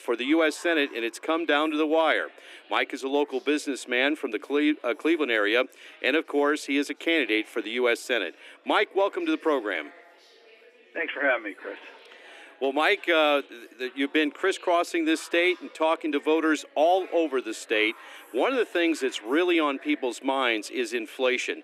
for the u.s. senate, and it's come down to the wire. mike is a local businessman from the cleveland area, and of course he is a candidate for the u.s. senate. mike, welcome to the program. thanks for having me, chris. Well, Mike, uh, you've been crisscrossing this state and talking to voters all over the state. One of the things that's really on people's minds is inflation.